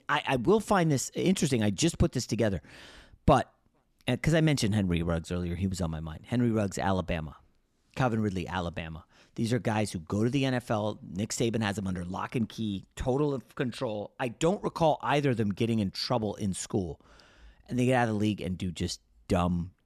i, I will find this interesting i just put this together but because i mentioned henry ruggs earlier he was on my mind henry ruggs alabama Calvin Ridley, Alabama. These are guys who go to the NFL. Nick Saban has them under lock and key, total of control. I don't recall either of them getting in trouble in school. And they get out of the league and do just dumb,